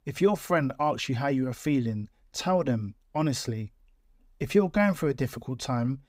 If your friend asks you how you are feeling, tell them honestly. If you're going through a difficult time,